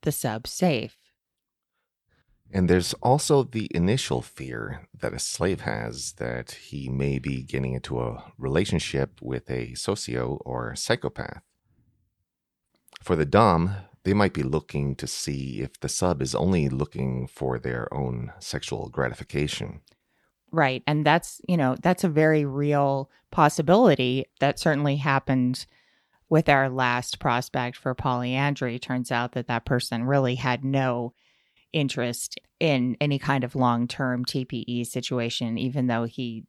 the sub safe. And there's also the initial fear that a slave has that he may be getting into a relationship with a socio or a psychopath. For the Dom, they might be looking to see if the sub is only looking for their own sexual gratification. Right. And that's, you know, that's a very real possibility. That certainly happened with our last prospect for polyandry. Turns out that that person really had no interest in any kind of long term TPE situation, even though he